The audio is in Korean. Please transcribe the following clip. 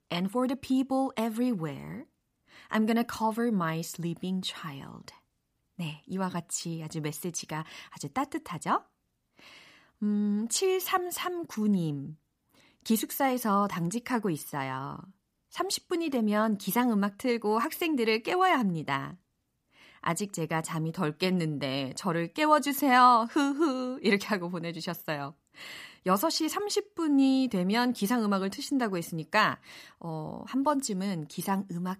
and for the people everywhere. I'm gonna cover my sleeping child. 네, 이와 같이 아주 메시지가 아주 따뜻하죠? 음, 7339님, 기숙사에서 당직하고 있어요. 30분이 되면 기상음악 틀고 학생들을 깨워야 합니다. 아직 제가 잠이 덜 깼는데, 저를 깨워주세요. 흐흐, 이렇게 하고 보내주셨어요. 6시 30분이 되면 기상음악을 트신다고 했으니까, 어, 한 번쯤은